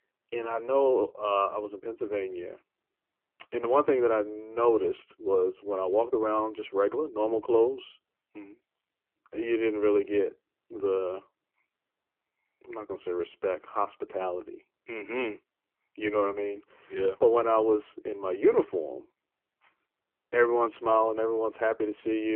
And I know uh, I was in Pennsylvania. And the one thing that I noticed was when I walked around just regular, normal clothes, mm-hmm. you didn't really get the, I'm not gonna say respect, hospitality. Mm-hmm. You know what I mean? Yeah. But when I was in my uniform, everyone's smiling, everyone's happy to see